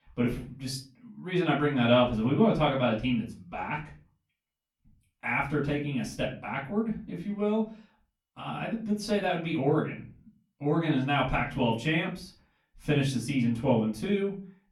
but if just reason I bring that up is if we want to talk about a team that's back after taking a step backward, if you will, uh, I would say that would be Oregon. Oregon is now Pac-12 champs, finished the season 12 and 2,